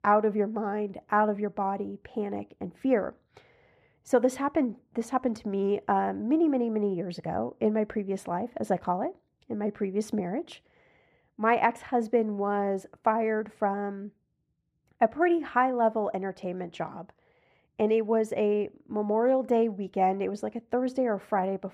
out of your mind, out of your body, panic and fear. So this happened. This happened to me uh, many, many, many years ago in my previous life, as I call it, in my previous marriage. My ex-husband was fired from a pretty high-level entertainment job, and it was a Memorial Day weekend. It was like a Thursday or a Friday